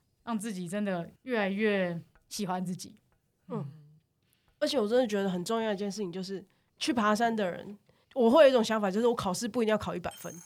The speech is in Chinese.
让自己真的越来越喜欢自己，嗯。嗯而且我真的觉得很重要的一件事情就是，去爬山的人，我会有一种想法，就是我考试不一定要考一百分，嗯